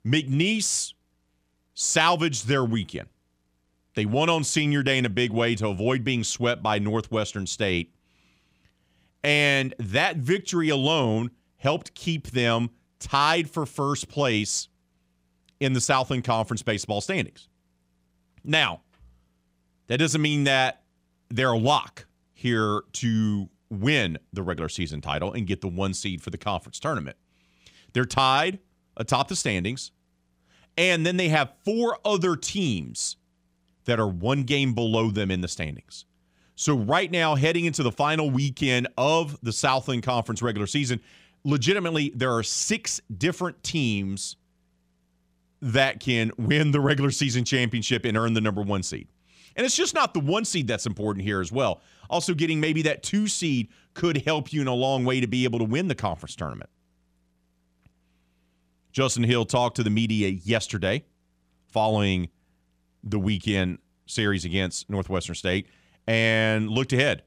McNeese salvaged their weekend. They won on senior day in a big way to avoid being swept by Northwestern State. And that victory alone. Helped keep them tied for first place in the Southland Conference baseball standings. Now, that doesn't mean that they're a lock here to win the regular season title and get the one seed for the conference tournament. They're tied atop the standings, and then they have four other teams that are one game below them in the standings. So, right now, heading into the final weekend of the Southland Conference regular season, Legitimately, there are six different teams that can win the regular season championship and earn the number one seed. And it's just not the one seed that's important here, as well. Also, getting maybe that two seed could help you in a long way to be able to win the conference tournament. Justin Hill talked to the media yesterday following the weekend series against Northwestern State and looked ahead